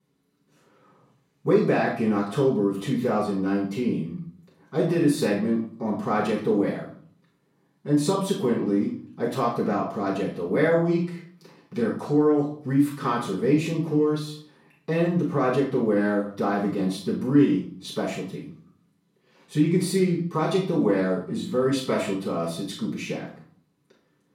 way back in october of 2019 i did a segment on project aware and subsequently I talked about Project Aware Week, their coral reef conservation course, and the Project Aware Dive Against Debris specialty. So you can see Project Aware is very special to us at Scuba Shack.